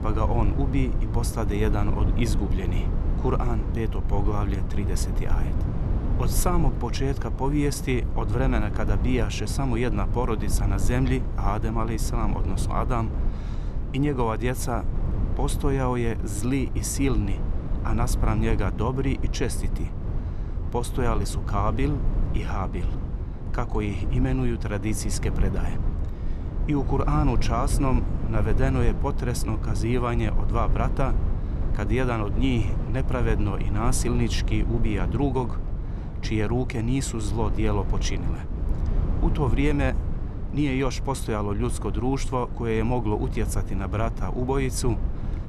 pa ga on ubi i postade jedan od izgubljeni. Kur'an 5. poglavlje 30. ajet. Od samog početka povijesti, od vremena kada bijaše samo jedna porodica na zemlji, Adem a.s., odnosno Adam, i njegova djeca, postojao je zli i silni, a naspram njega dobri i čestiti, postojali su Kabil i Habil, kako ih imenuju tradicijske predaje. I u Kur'anu časnom navedeno je potresno kazivanje o dva brata, kad jedan od njih nepravedno i nasilnički ubija drugog, čije ruke nisu zlo dijelo počinile. U to vrijeme nije još postojalo ljudsko društvo koje je moglo utjecati na brata ubojicu,